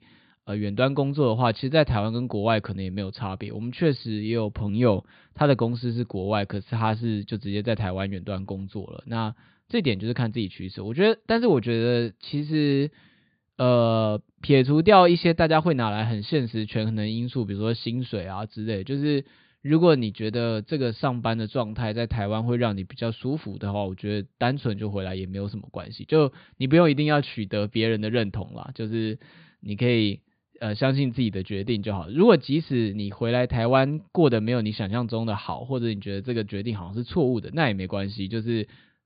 呃远端工作的话，其实，在台湾跟国外可能也没有差别。我们确实也有朋友，他的公司是国外，可是他是就直接在台湾远端工作了。那这点就是看自己取舍。我觉得，但是我觉得其实，呃，撇除掉一些大家会拿来很现实权衡的因素，比如说薪水啊之类，就是如果你觉得这个上班的状态在台湾会让你比较舒服的话，我觉得单纯就回来也没有什么关系。就你不用一定要取得别人的认同啦，就是你可以呃相信自己的决定就好。如果即使你回来台湾过得没有你想象中的好，或者你觉得这个决定好像是错误的，那也没关系，就是。